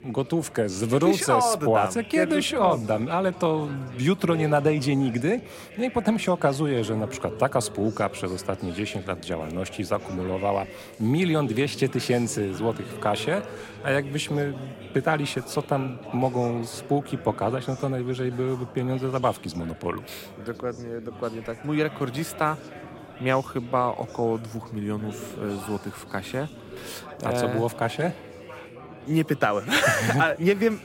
Gotówkę zwrócę, kiedyś oddam, spłacę, kiedyś oddam, ale to jutro nie nadejdzie nigdy. No i potem się okazuje, że na przykład taka spółka przez ostatnie 10 lat działalności zakumulowała milion dwieście tysięcy złotych w kasie, a jakbyśmy pytali się, co tam mogą spółki pokazać, no to najwyżej byłyby pieniądze zabawki z monopolu. Dokładnie dokładnie tak. Mój rekordzista miał chyba około 2 milionów złotych w kasie. A co było w kasie? Nie pytałem, A, nie wiem,